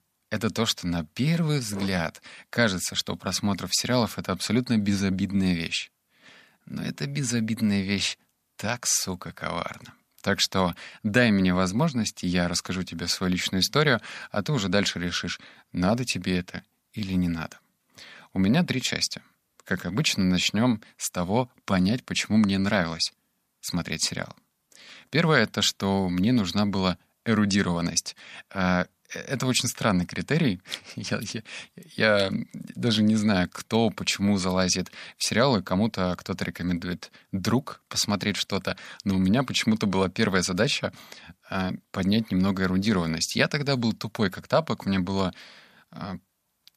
Это то, что на первый взгляд кажется, что просмотров сериалов — это абсолютно безобидная вещь. Но это безобидная вещь, так сука коварно. Так что дай мне возможность, и я расскажу тебе свою личную историю, а ты уже дальше решишь, надо тебе это или не надо. У меня три части. Как обычно, начнем с того понять, почему мне нравилось смотреть сериал. Первое это, что мне нужна была эрудированность. Это очень странный критерий. Я, я, я даже не знаю, кто почему залазит в сериалы, кому-то кто-то рекомендует друг посмотреть что-то. Но у меня почему-то была первая задача э, поднять немного эрудированность. Я тогда был тупой как тапок. У меня было